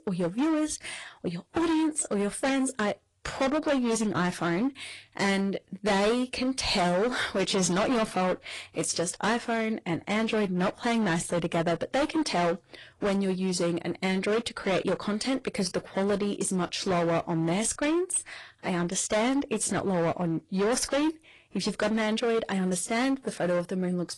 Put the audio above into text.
or your viewers or your audience or your friends i Probably using iPhone, and they can tell, which is not your fault, it's just iPhone and Android not playing nicely together. But they can tell when you're using an Android to create your content because the quality is much lower on their screens. I understand it's not lower on your screen. If you've got an Android, I understand the photo of the moon looks